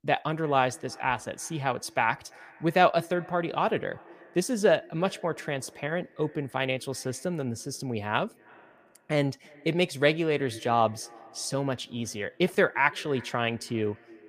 that underlies this asset, see how it's backed without a third party auditor. This is a, a much more transparent, open financial system than the system we have. And it makes regulators' jobs so much easier if they're actually trying to